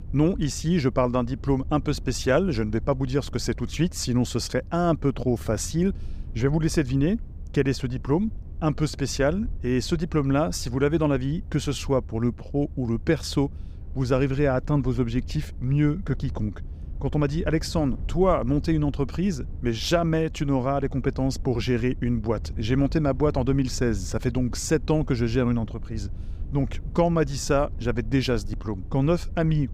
Non, ici, je parle d'un diplôme un peu spécial. Je ne vais pas vous dire ce que c'est tout de suite, sinon ce serait un peu trop facile. Je vais vous laisser deviner quel est ce diplôme un peu spécial. Et ce diplôme-là, si vous l'avez dans la vie, que ce soit pour le pro ou le perso, vous arriverez à atteindre vos objectifs mieux que quiconque. Quand on m'a dit, Alexandre, toi, monter une entreprise, mais jamais tu n'auras les compétences pour gérer une boîte. J'ai monté ma boîte en 2016, ça fait donc 7 ans que je gère une entreprise. Donc, quand on m'a dit ça, j'avais déjà ce diplôme. Quand neuf amis,